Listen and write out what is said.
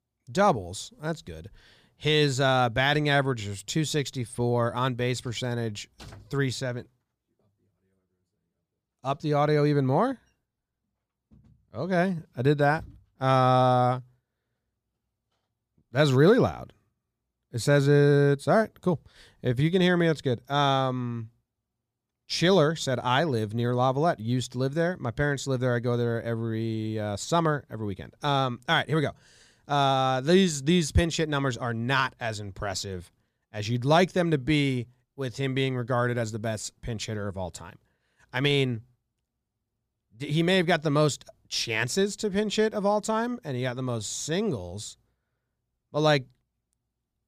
doubles. That's good his uh, batting average is 264 on base percentage 3 up the audio even more okay i did that uh, that's really loud it says it's all right cool if you can hear me that's good um, chiller said i live near lavalette used to live there my parents live there i go there every uh, summer every weekend um, all right here we go uh, these these pinch hit numbers are not as impressive As you'd like them to be With him being regarded as the best pinch hitter of all time I mean He may have got the most chances to pinch hit of all time And he got the most singles But like